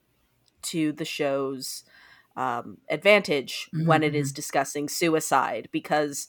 to the show's um, advantage mm-hmm. when it is discussing suicide because